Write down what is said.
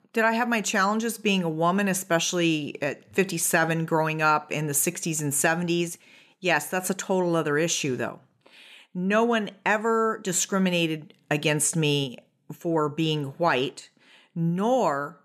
did I have my challenges being a woman, especially at 57, growing up in the 60s and 70s? Yes, that's a total other issue, though. No one ever discriminated against me for being white, nor